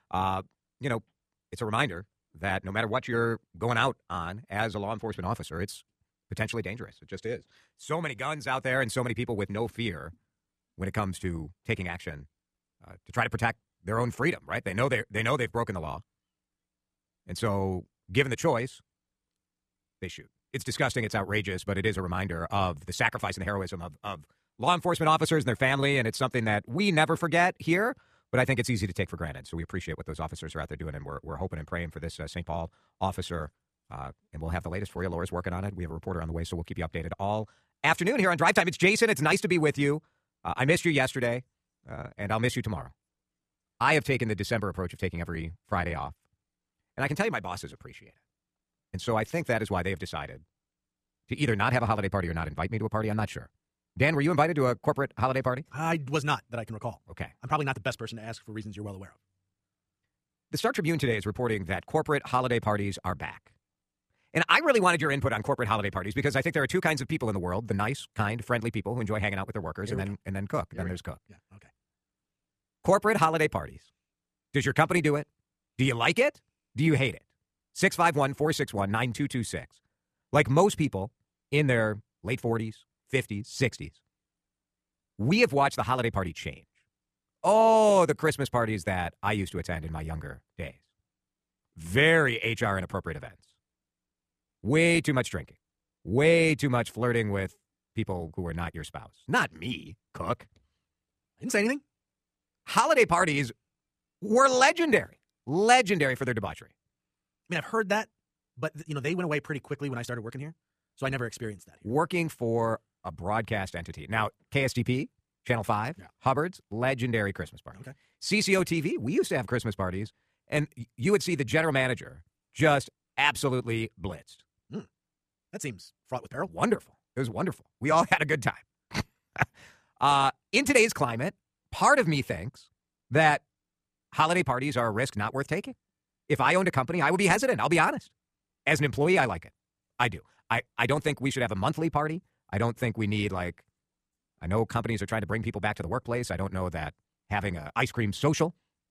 Uh, you know. It's a reminder that no matter what you're going out on as a law enforcement officer, it's potentially dangerous. It just is. So many guns out there and so many people with no fear when it comes to taking action, uh, to try to protect their own freedom, right? They know they know they've broken the law. And so given the choice, they shoot. It's disgusting. It's outrageous, but it is a reminder of the sacrifice and the heroism of of law enforcement officers and their family. And it's something that we never forget here. But I think it's easy to take for granted. So we appreciate what those officers are out there doing, and we're we're hoping and praying for this uh, Saint Paul officer. Uh, and we'll have the latest for you. Laura's working on it. We have a reporter on the way, so we'll keep you updated. All. Afternoon here on Drive Time. It's Jason. It's nice to be with you. Uh, I missed you yesterday uh, and I'll miss you tomorrow. I have taken the December approach of taking every Friday off. And I can tell you my bosses appreciate it. And so I think that is why they have decided to either not have a holiday party or not invite me to a party. I'm not sure. Dan, were you invited to a corporate holiday party? I was not, that I can recall. Okay. I'm probably not the best person to ask for reasons you're well aware of. The Star Tribune today is reporting that corporate holiday parties are back. And I really wanted your input on corporate holiday parties because I think there are two kinds of people in the world, the nice, kind, friendly people who enjoy hanging out with their workers Here and then go. and then cook, and then there's go. cook. Yeah. Corporate holiday parties. Does your company do it? Do you like it? Do you hate it? 651 Like most people in their late 40s, 50s, 60s, we have watched the holiday party change. All oh, the Christmas parties that I used to attend in my younger days. Very HR inappropriate events. Way too much drinking. Way too much flirting with people who are not your spouse. Not me, Cook. I didn't say anything. Holiday parties were legendary, legendary for their debauchery. I mean, I've heard that. But you know they went away pretty quickly when I started working here, so I never experienced that. Here. Working for a broadcast entity now, KSTP, Channel Five, yeah. Hubbard's legendary Christmas party. Okay, CCO TV. We used to have Christmas parties, and you would see the general manager just absolutely blitzed. Mm. That seems fraught with peril. Wonderful. It was wonderful. We all had a good time. uh, in today's climate, part of me thinks that holiday parties are a risk not worth taking. If I owned a company, I would be hesitant. I'll be honest. As an employee, I like it. I do. I I don't think we should have a monthly party. I don't think we need like. I know companies are trying to bring people back to the workplace. I don't know that having an ice cream social